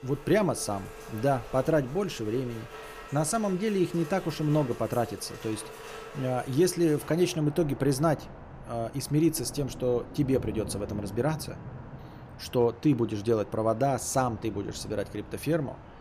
Вот прямо сам, да, потрать больше времени. На самом деле их не так уж и много потратится. То есть, если в конечном итоге признать и смириться с тем, что тебе придется в этом разбираться, что ты будешь делать провода, сам ты будешь собирать криптоферму,